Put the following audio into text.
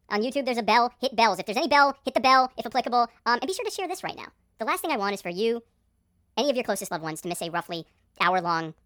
on YouTube, there's a bell. Hit bells. If there's any bell, hit the bell if applicable. Um, and be sure to share this right now. The last thing I want is for you, any of your closest loved ones, to miss a roughly hour long